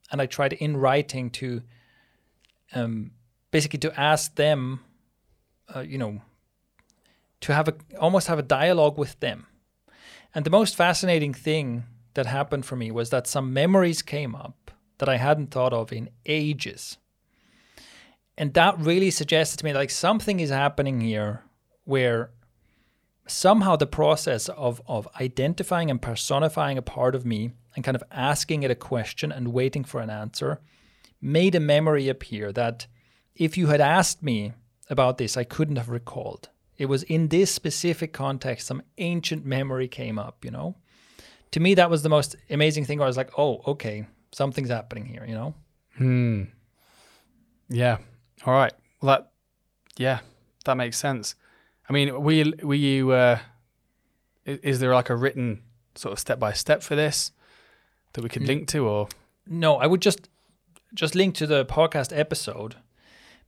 and I tried in writing to, um, basically to ask them, uh, you know, to have a almost have a dialogue with them. And the most fascinating thing that happened for me was that some memories came up that I hadn't thought of in ages, and that really suggested to me like something is happening here where somehow the process of, of identifying and personifying a part of me and kind of asking it a question and waiting for an answer made a memory appear that if you had asked me about this i couldn't have recalled it was in this specific context some ancient memory came up you know to me that was the most amazing thing where i was like oh okay something's happening here you know hmm yeah all right well that yeah that makes sense I mean, were you. Were you uh, is there like a written sort of step by step for this that we can link to, or no? I would just just link to the podcast episode